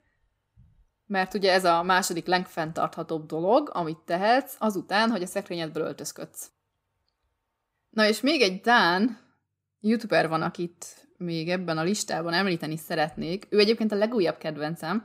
mert ugye ez a második legfenntarthatóbb dolog, amit tehetsz azután, hogy a szekrényedből öltözködsz. Na, és még egy Dán youtuber van, akit még ebben a listában említeni szeretnék. Ő egyébként a legújabb kedvencem.